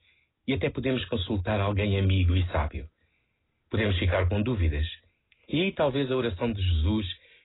e até podemos consultar alguém amigo e sábio. Podemos ficar com dúvidas. E aí, talvez, a oração de Jesus